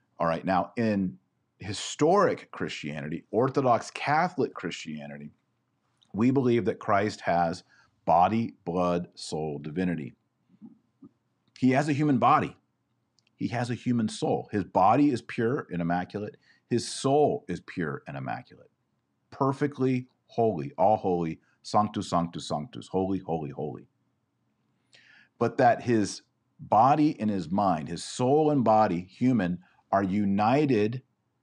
All right, now in historic Christianity, Orthodox Catholic Christianity, we believe that Christ has body, blood, soul, divinity. He has a human body. He has a human soul. His body is pure and immaculate. His soul is pure and immaculate, perfectly holy, all holy, sanctus, sanctus, sanctus, holy, holy, holy. But that his body and his mind, his soul and body, human, are united